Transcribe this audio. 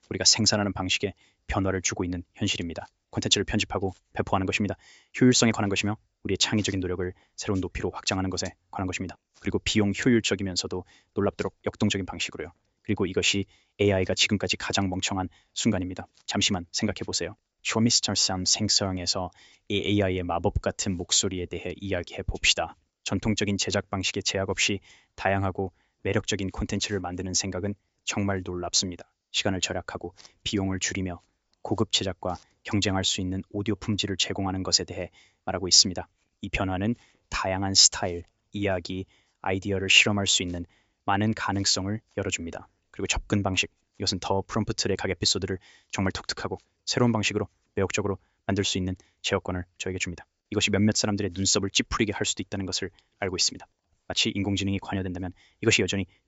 우리가 생산하는 방식에 변화를 주고 있는 현실입니다. 콘텐츠를 편집하고 배포하는 것입니다. 효율성에 관한 것이며 우리의 창의적인 노력을 새로운 높이로 확장하는 것에 관한 것입니다. 그리고 비용 효율적이면서도 놀랍도록 역동적인 방식으로요. 그리고 이것이 AI가 지금까지 가장 멍청한 순간입니다. 잠시만 생각해 보세요. 쇼미스터스함 생성에서 이 AI의 마법 같은 목소리에 대해 이야기해 봅시다. 전통적인 제작 방식의 제약 없이 다양하고 매력적인 콘텐츠를 만드는 생각은 정말 놀랍습니다. 시간을 절약하고 비용을 줄이며 고급 제작과 경쟁할 수 있는 오디오 품질을 제공하는 것에 대해 말하고 있습니다. 이 변화는 다양한 스타일, 이야기, 아이디어를 실험할 수 있는 많은 가능성을 열어줍니다. 그리고 접근 방식 이것은 더 프롬프트의 각 에피소드를 정말 독특하고 새로운 방식으로 매혹적으로 만들 수 있는 제어권을 저에게 줍니다. 이것이 몇몇 사람들의 눈썹을 찌푸리게 할 수도 있다는 것을 알고 있습니다. 마치 인공지능이 관여된다면 이것이 여전히